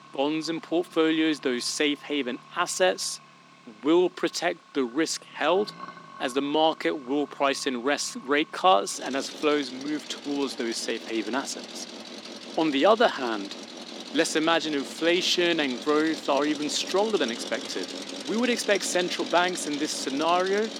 bonds and portfolios, those safe haven assets, will protect the risk held as the market will price in rest rate cuts and as flows move towards those safe haven assets. On the other hand, let's imagine inflation and growth are even stronger than expected. We would expect central banks in this scenario